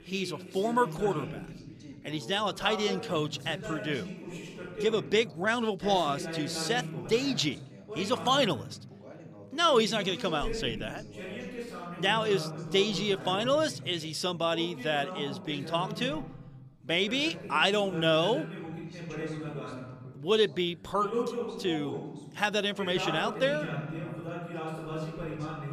he's a former quarterback and he's now a tight end coach at purdue give a big round of applause to seth deji he's a finalist no he's not going to come out and say that now is deji a finalist is he somebody that is being talked to maybe i don't know would it be pertinent to have that information out there.